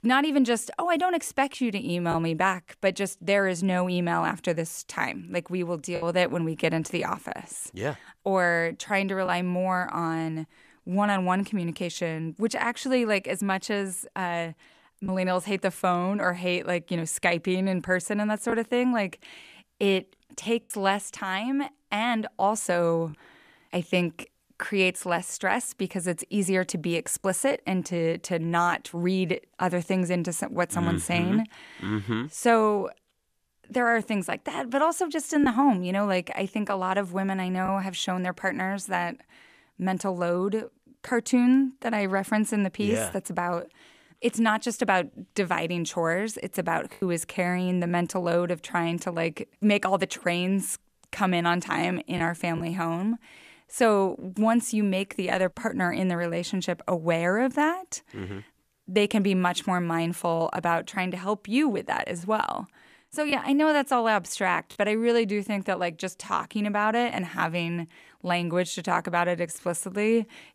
not even just oh i don't expect you to email me back but just there is no email after this time like we will deal with it when we get into the office yeah or trying to rely more on one-on-one communication which actually like as much as uh, millennials hate the phone or hate like you know skyping in person and that sort of thing like it takes less time and also i think creates less stress because it's easier to be explicit and to to not read other things into what someone's mm-hmm. saying mm-hmm. so there are things like that but also just in the home you know like I think a lot of women I know have shown their partners that mental load cartoon that I reference in the piece yeah. that's about it's not just about dividing chores it's about who is carrying the mental load of trying to like make all the trains come in on time in our family home so once you make the other partner in the relationship aware of that mm-hmm. they can be much more mindful about trying to help you with that as well so yeah i know that's all abstract but i really do think that like just talking about it and having language to talk about it explicitly